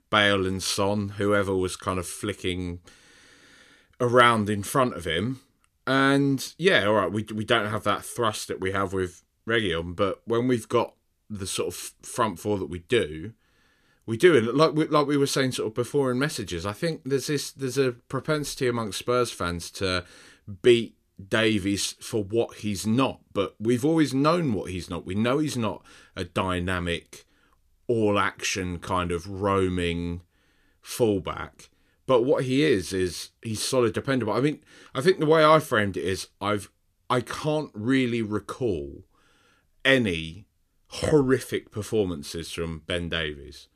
And son, whoever was kind of flicking around in front of him, and yeah, all right, we, we don't have that thrust that we have with Regium, but when we've got the sort of front four that we do, we do it like we, like we were saying sort of before in messages. I think there's this there's a propensity amongst Spurs fans to beat Davies for what he's not, but we've always known what he's not. We know he's not a dynamic all action kind of roaming fullback but what he is is he's solid dependable i mean i think the way i framed it is i've i can't really recall any horrific performances from ben davies